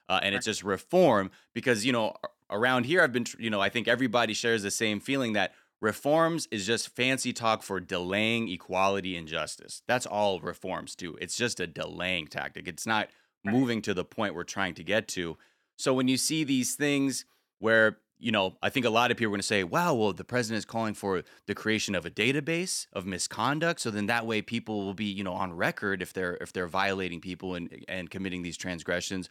uh, and right. it's just reform because you know around here i've been you know i think everybody shares the same feeling that reforms is just fancy talk for delaying equality and justice that's all reforms do it's just a delaying tactic it's not moving to the point we're trying to get to so when you see these things where you know i think a lot of people are going to say wow well the president is calling for the creation of a database of misconduct so then that way people will be you know on record if they're if they're violating people and and committing these transgressions